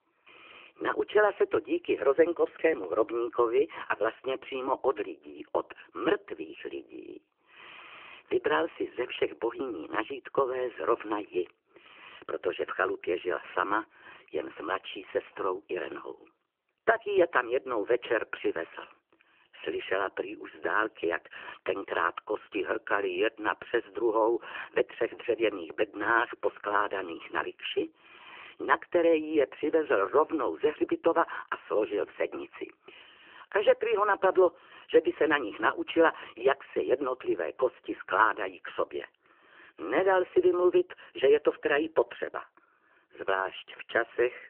Naučila se to díky hrozenkovskému hrobníkovi a vlastně přímo od lidí, od mrtvých lidí. Vybral si ze všech bohyní nažítkové zrovna ji, protože v chalupě žila sama, jen s mladší sestrou Irenou tak ji je tam jednou večer přivezl. Slyšela prý už z dálky, jak tenkrát kosti hrkaly jedna přes druhou ve třech dřevěných bednách poskládaných na rikši, na které ji je přivezl rovnou ze hřbitova a složil v sednici. A že prý ho napadlo, že by se na nich naučila, jak se jednotlivé kosti skládají k sobě. Nedal si vymluvit, že je to v kraji potřeba, zvlášť v časech,